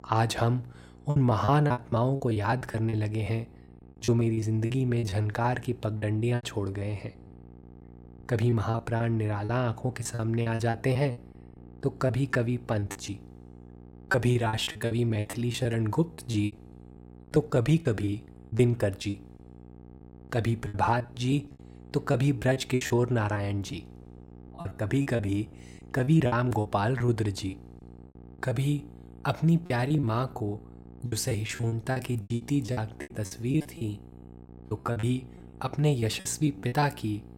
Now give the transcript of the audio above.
आज हम उन महान आत्माओं को याद करने लगे हैं जो मेरी जिंदगी में झनकार की पगडंडियाँ छोड़ गए हैं कभी महाप्राण निराला आंखों के सामने आ जाते हैं तो कभी कवि पंत जी कभी राष्ट्रकवि मैथिली शरण गुप्त जी तो कभी कभी दिनकर जी कभी प्रभात जी तो कभी ब्रज किशोर नारायण जी और कभी कभी कभी राम गोपाल रुद्र जी कभी अपनी प्यारी माँ को जो सहिष्णुणता की जीती जागती तस्वीर थी तो कभी अपने यशस्वी पिता की